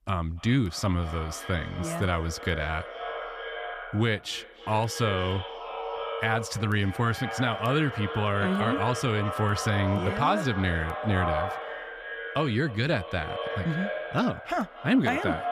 um, Do some of those things yeah. that I was good at, which also adds to the reinforcement because now other people are, mm-hmm. are also enforcing yeah. the positive nar- narrative. Oh, you're good at that! Like, mm-hmm. oh, huh. I'm good I at am. that.